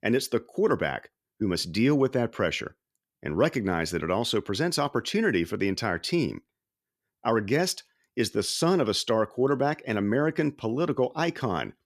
And it's the quarterback who must deal with that pressure and recognize that it also presents opportunity for the entire team. Our guest is the son of a star quarterback and American political icon.